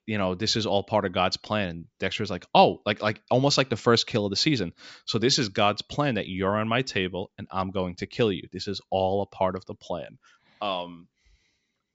you know, this is all part of God's plan. And is like, "Oh, like like almost like the first kill of the season." So this is God's plan that you're on my table and I'm going to kill you. This is all a part of the plan. Um,